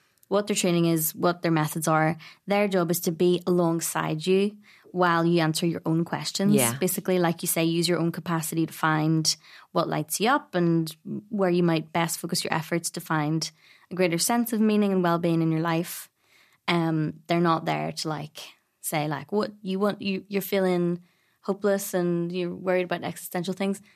what their training is, what their methods are, their job is to be alongside you while you answer your own questions. Yeah. Basically, like you say, use your own capacity to find what lights you up and where you might best focus your efforts to find a greater sense of meaning and well being in your life. Um, they're not there to like. Say, like, what you want, you, you're feeling hopeless and you're worried about existential things.